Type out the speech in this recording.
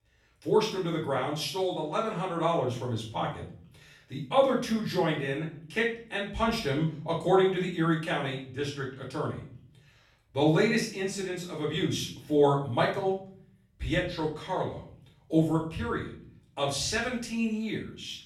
forced him to the ground, stole $1,100 from his pocket. The other two joined in, kicked, and punched him, according to the Erie County District Attorney. The latest incidents of abuse for Michael Pietro Carlo over a period of 17 years.